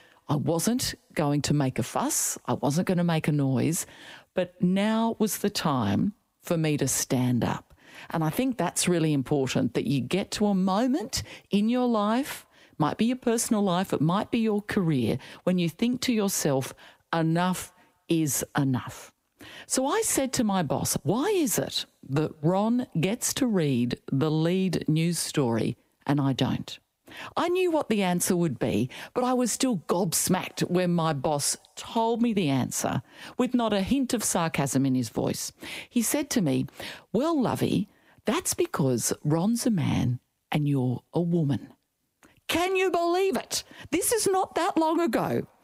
I wasn't going to make a fuss. I wasn't going to make a noise, but now was the time for me to stand up. And I think that's really important that you get to a moment in your life might be your personal life it might be your career when you think to yourself enough is enough so i said to my boss why is it that ron gets to read the lead news story and i don't i knew what the answer would be but i was still gobsmacked when my boss told me the answer with not a hint of sarcasm in his voice he said to me well lovey that's because ron's a man and you're a woman can you believe it? This is not that long ago.